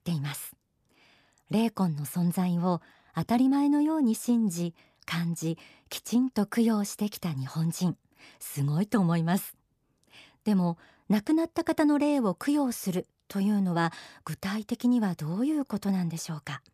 ています霊魂の存在を当たり前のように信じ感じきちんと供養してきた日本人すごいと思いますでも亡くなった方の霊を供養するというのは具体的にはどういうことなんでしょうか